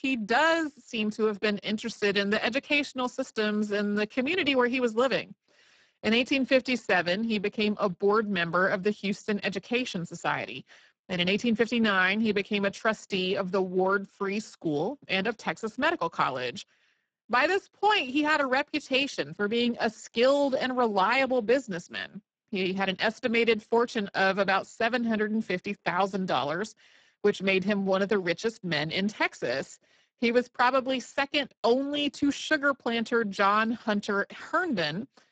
he does seem to have been interested in the educational systems in the community where he was living. In 1857, he became a board member of the Houston Education Society. And in 1859, he became a trustee of the Ward Free School and of Texas Medical College. By this point, he had a reputation for being a skilled and reliable businessman. He had an estimated fortune of about $750,000, which made him one of the richest men in Texas. He was probably second only to sugar planter John Hunter Herndon,